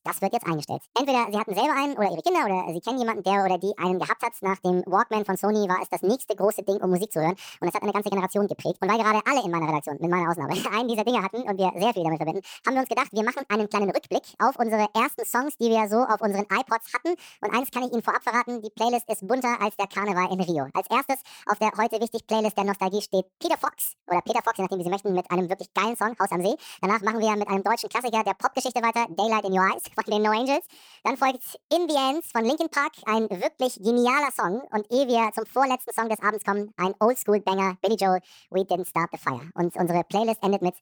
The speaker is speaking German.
das wird jetzt eingestellt. Entweder sie hatten selber einen oder ihre Kinder oder sie kennen jemanden, der oder die einen gehabt hat. Nach dem Walkman von Sony war es das nächste große Ding, um Musik zu hören. Und es hat eine ganze Generation geprägt. Und weil gerade alle in meiner Redaktion, mit meiner Ausnahme, einen dieser Dinge hatten und wir sehr viel damit verbinden, haben wir uns gedacht, wir machen einen kleinen Rückblick auf unsere ersten Songs, die wir so auf unseren iPods hatten. Und eins kann ich Ihnen vorab verraten. Die Playlist ist bunter als der Karneval in Rio. Als erstes auf der heute wichtig Playlist der Nostalgie steht Peter Fox oder Peter Fox, je nachdem, wie Sie möchten, mit einem wirklich geilen Song, Haus am See. Danach machen wir mit einem deutschen Klassiker der Popgeschichte weiter, Daylight in Your Eyes von den No Angels. Dann folgt in the Ends von Linkin Park, ein wirklich genialer Song. Und ehe wir zum vorletzten Song des Abends kommen, ein Oldschool-Banger, Billy Joel, We Didn't Start the Fire. Und unsere Playlist endet mit